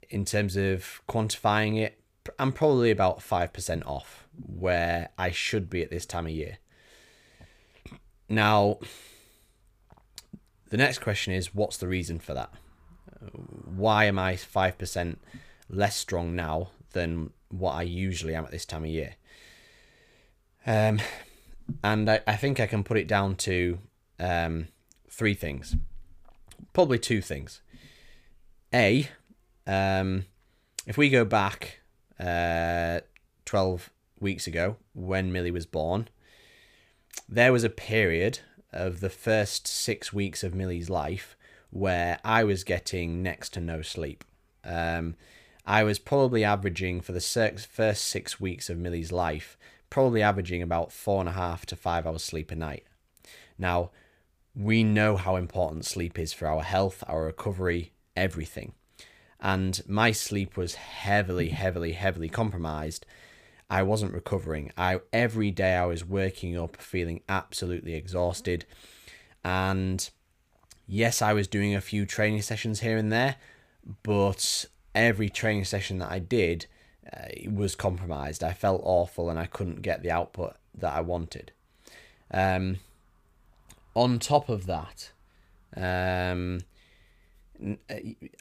in terms of quantifying it? I'm probably about five percent off where I should be at this time of year. Now, the next question is what's the reason for that? Why am I five percent less strong now than what I usually am at this time of year? Um and I, I think I can put it down to um, Three things, probably two things. A, um, if we go back uh, 12 weeks ago when Millie was born, there was a period of the first six weeks of Millie's life where I was getting next to no sleep. Um, I was probably averaging for the first six weeks of Millie's life, probably averaging about four and a half to five hours sleep a night. Now, we know how important sleep is for our health, our recovery, everything. And my sleep was heavily, heavily, heavily compromised. I wasn't recovering. I every day I was waking up feeling absolutely exhausted. And yes, I was doing a few training sessions here and there, but every training session that I did uh, it was compromised. I felt awful, and I couldn't get the output that I wanted. Um on top of that um